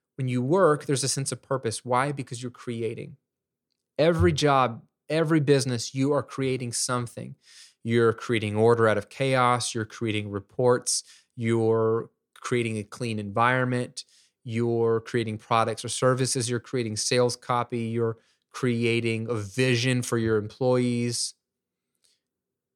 When you work, there's a sense of purpose. Why? Because you're creating. Every job, every business, you are creating something. You're creating order out of chaos. You're creating reports. You're creating a clean environment. You're creating products or services. You're creating sales copy. You're creating a vision for your employees